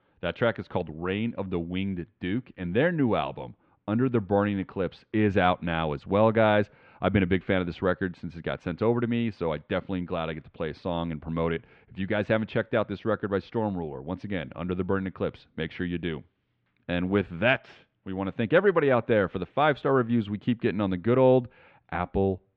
that track is called rain of the winged duke and their new album under the burning eclipse is out now as well guys i've been a big fan of this record since it got sent over to me so i definitely am glad i get to play a song and promote it if you guys haven't checked out this record by storm ruler once again under the burning eclipse make sure you do and with that we want to thank everybody out there for the five star reviews we keep getting on the good old apple